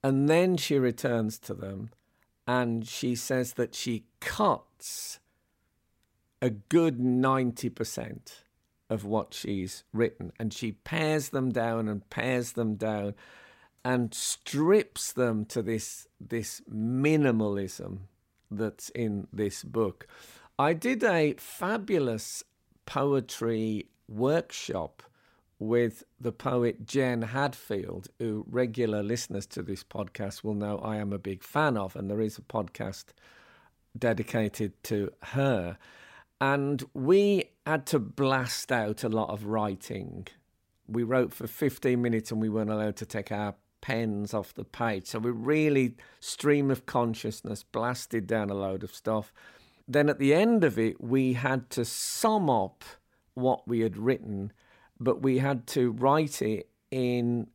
And then she returns to them and she says that she cuts a good 90% of what she's written and she pairs them down and pairs them down. And strips them to this, this minimalism that's in this book. I did a fabulous poetry workshop with the poet Jen Hadfield, who regular listeners to this podcast will know I am a big fan of, and there is a podcast dedicated to her. And we had to blast out a lot of writing. We wrote for 15 minutes and we weren't allowed to take our. Pens off the page. So we really stream of consciousness blasted down a load of stuff. Then at the end of it, we had to sum up what we had written, but we had to write it in